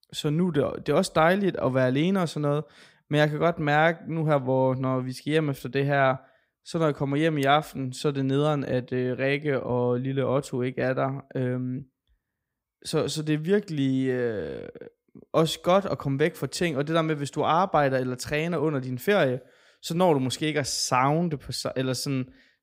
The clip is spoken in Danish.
Så nu det, det er også dejligt At være alene og sådan noget men jeg kan godt mærke nu her, hvor når vi skal hjem efter det her, så når jeg kommer hjem i aften, så er det nederen, at øh, Rikke og lille Otto ikke er der. Øhm, så, så det er virkelig øh, også godt at komme væk fra ting. Og det der med, hvis du arbejder eller træner under din ferie, så når du måske ikke at savne det på, eller sådan,